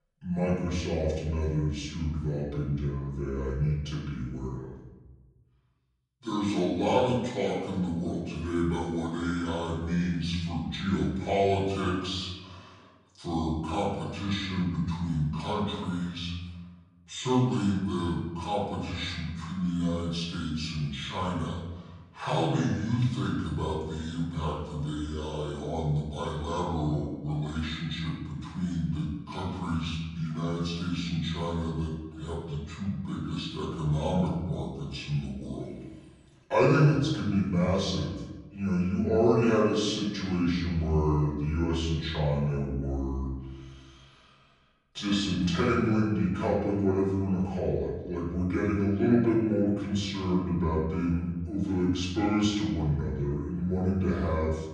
Microsoft and others who are developing generative AI need to be aware of. There's a lot of talk in the world today about what AI means for geopolitics, for competition between countries. Certainly, the competition between the United States and China. How do you think about the impact of AI on the bilateral relationship between the countries, the United States and China, that have the two biggest economic markets in the world? I think it's going to be massive. You know, you already had a situation where the US and China were disentangling, decoupling, whatever you want to call it. Like, we're getting a little bit more concerned about being overly exposed to one another and wanting to have